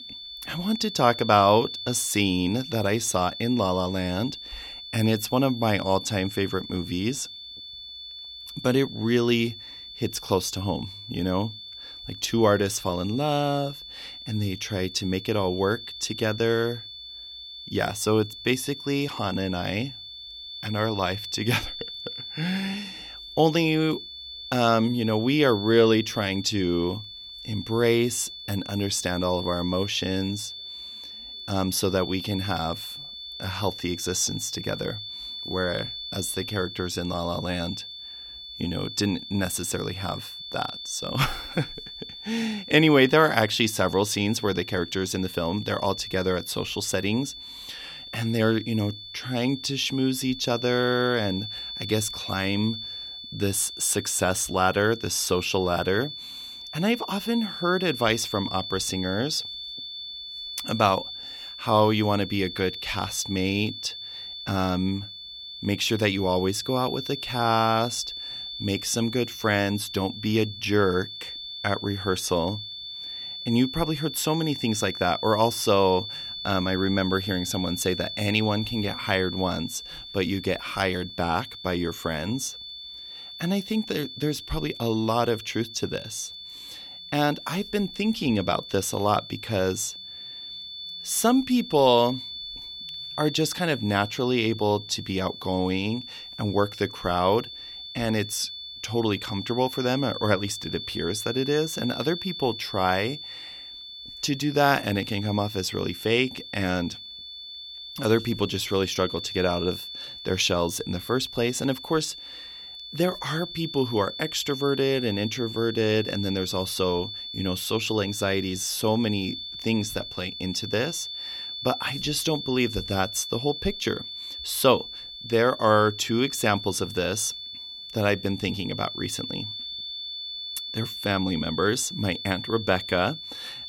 I want to talk about a scene that I saw in La La Land. And it's one of my all time favorite movies, but it really hits close to home, you know? Like two artists fall in love and they try to make it all work together. Yeah, so it's basically Hana and I and our life together. Only, um, you know, we are really trying to embrace and understand all of our emotions um, so that we can have a healthy existence together. Whereas the characters in La La Land, you know, didn't necessarily have. That so. anyway, there are actually several scenes where the characters in the film they're all together at social settings, and they're you know trying to schmooze each other, and I guess climb this success ladder, this social ladder. And I've often heard advice from opera singers about how you want to be a good castmate. mate, um, make sure that you always go out with the cast. Make some good friends. Don't be a jerk at rehearsal. And you probably heard so many things like that. Or also, um, I remember hearing someone say that anyone can get hired once, but you get hired back by your friends. And I think that there's probably a lot of truth to this. And I've been thinking about this a lot because some people are just kind of naturally able to be outgoing and work the crowd. And it's, Totally comfortable for them, or at least it appears that it is. And other people try to do that and it can come off as really fake. And other people just really struggle to get out of their shells in the first place. And of course, there are people who are extroverted and introverted. And then there's also, you know, social anxieties, so many things that play into this. But I just don't believe that that's the whole picture. So there are two examples of this. That I've been thinking about recently. they family members, my Aunt Rebecca,